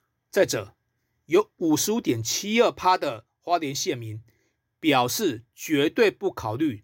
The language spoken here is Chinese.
再者。有五十五点七二趴的花莲县民表示，绝对不考虑